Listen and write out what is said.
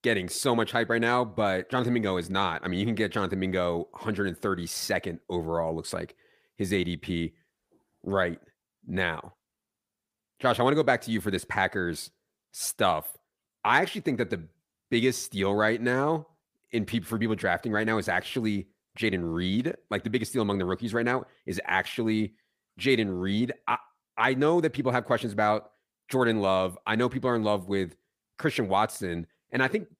getting so much hype right now, but Jonathan Mingo is not. I mean, you can get Jonathan Mingo 132nd overall looks like his ADP right now. Josh, I want to go back to you for this Packers stuff. I actually think that the biggest steal right now people for people drafting right now is actually jaden reed like the biggest deal among the rookies right now is actually jaden reed I-, I know that people have questions about jordan love i know people are in love with christian watson and i think